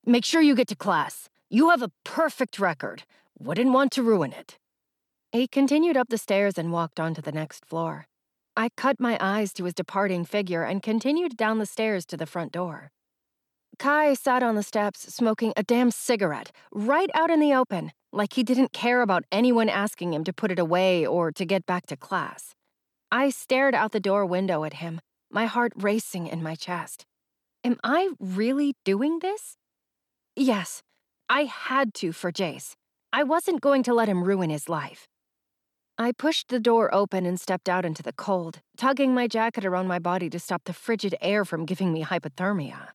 make sure you get to class. You have a perfect record. Wouldn't want to ruin it. He continued up the stairs and walked onto the next floor. I cut my eyes to his departing figure and continued down the stairs to the front door. Kai sat on the steps, smoking a damn cigarette, right out in the open, like he didn't care about anyone asking him to put it away or to get back to class. I stared out the door window at him, my heart racing in my chest. Am I really doing this? Yes, I had to for Jace. I wasn't going to let him ruin his life. I pushed the door open and stepped out into the cold, tugging my jacket around my body to stop the frigid air from giving me hypothermia.